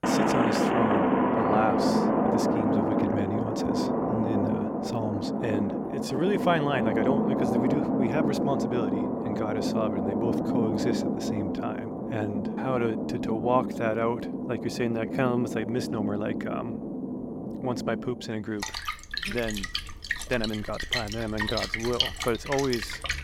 sits on His throne and laughs at the schemes of wicked men. You know, it says in, in uh, Psalms, and it's a really fine line. Like I don't because we do we have responsibility and God is sovereign. They both coexist at the same time. And how to to, to walk that out? Like you're saying, that kind of almost like misnomer. Like um, once my poops in a group, mm-hmm. then. Then I'm in God's plan, then I'm in God's will. But it's always